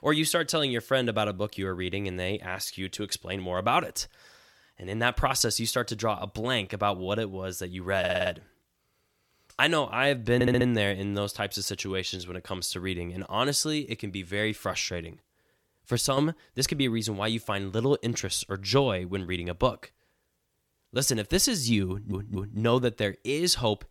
Or you start telling your friend about a book you are reading, and they ask you to explain more about it. And in that process, you start to draw a blank about what it was that you read. I know I have been there in those types of situations when it comes to reading, and honestly, it can be very frustrating. For some, this could be a reason why you find little interest or joy when reading a book. Listen, if this is you, know that there is hope.